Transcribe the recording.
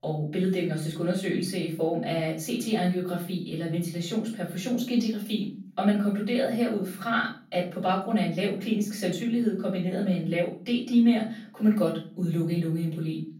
og billeddiagnostisk undersøgelse i form af CT-angiografi eller ventilationsperfusionskindigrafi, og man konkluderede herud fra, at på baggrund af en lav klinisk sandsynlighed kombineret med en lav D-dimer, kunne man godt udelukke en lungeemboli.